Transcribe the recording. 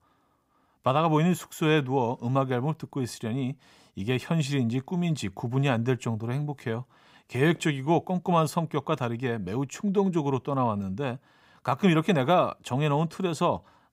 바다가 보이는 숙소에 누워 음악 앨범을 듣고 있으려니 이게 현실인지 꿈인지 구분이 안될 정도로 행복해요. 계획적이고 꼼꼼한 성격과 다르게 매우 충동적으로 떠나왔는데. 가끔 이렇게 내가 정해놓은 틀에서